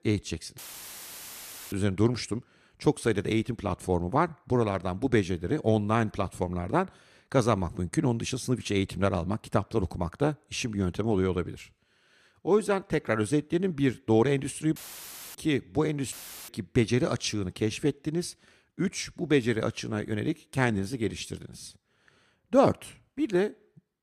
eğiteceksiniz. da üzerine durmuştum. Çok sayıda da eğitim platformu var. Buralardan bu becerileri online platformlardan kazanmak mümkün. Onun dışında sınıf içi eğitimler almak, kitaplar okumak da işin bir yöntemi oluyor olabilir. O yüzden tekrar özetleyelim. Bir, doğru endüstriyi iki bu endüstrideki beceri açığını keşfettiniz. Üç, bu beceri açığına yönelik kendinizi geliştirdiniz. Dört, bir de